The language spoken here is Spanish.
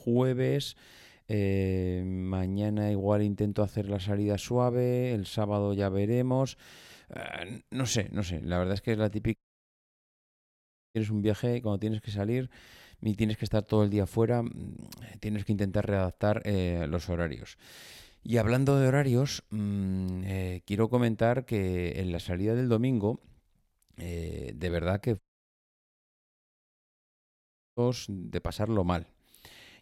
jueves. Eh, mañana igual intento hacer la salida suave, el sábado ya veremos, eh, no sé, no sé, la verdad es que es la típica tienes un viaje, cuando tienes que salir y tienes que estar todo el día fuera, tienes que intentar readaptar eh, los horarios. Y hablando de horarios, mmm, eh, quiero comentar que en la salida del domingo, eh, de verdad que momentos de pasarlo mal.